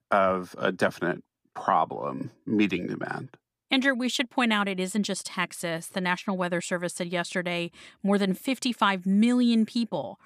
Of a definite problem meeting demand. Andrew, we should point out it isn't just Texas. The National Weather Service said yesterday more than 55 million people